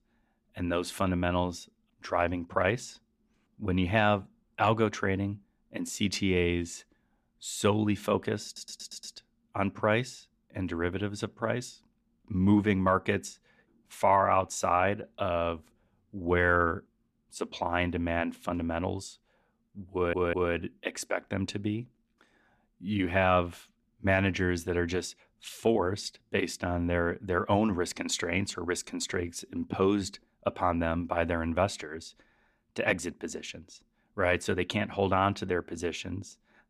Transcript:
and those fundamentals driving price. When you have algo trading and CTAs, solely focused on price and derivatives of price moving markets far outside of where supply and demand fundamentals would expect them to be you have managers that are just forced based on their their own risk constraints or risk constraints imposed upon them by their investors to exit positions right so they can't hold on to their positions